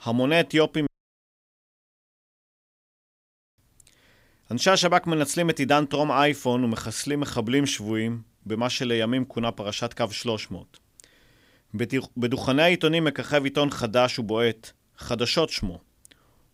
המוני אתיופים אנשי השב"כ מנצלים את עידן טרום אייפון ומחסלים מחבלים שבויים במה שלימים כונה פרשת קו 300. בדוכני העיתונים מככב עיתון חדש ובועט, חדשות שמו,